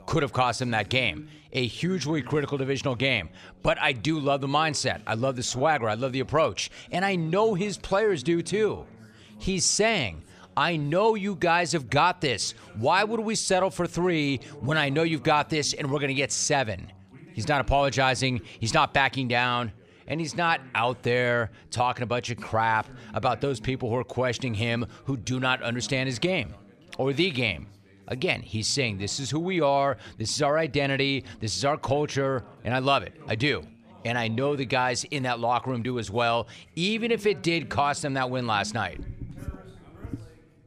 could have cost him that game, a hugely critical divisional game. But I do love the mindset. I love the swagger. I love the approach. And I know his players do too. He's saying, I know you guys have got this. Why would we settle for three when I know you've got this and we're going to get seven? He's not apologizing. He's not backing down. And he's not out there talking a bunch of crap about those people who are questioning him who do not understand his game or the game. Again, he's saying, This is who we are. This is our identity. This is our culture. And I love it. I do. And I know the guys in that locker room do as well, even if it did cost them that win last night